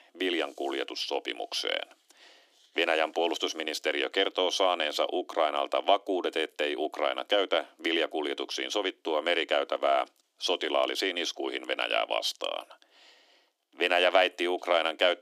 viljankuljetussopimukseen. Venäjän puolustusministeriö kertoo saaneensa Ukrainalta vakuudet, ettei Ukraina käytä viljakuljetuksiin sovittua merikäytävää sotilaallisiin iskuihin Venäjää vastaan. Venäjä väitti Ukrainan